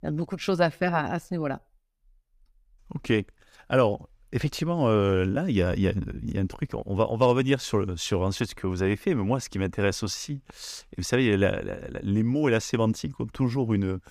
y a beaucoup de choses à faire à, à ce niveau-là. OK. Alors, effectivement, euh, là, il y a, y, a, y a un truc. On va, on va revenir sur, sur ensuite ce que vous avez fait. Mais moi, ce qui m'intéresse aussi, et vous savez, la, la, la, les mots et la sémantique ont toujours une,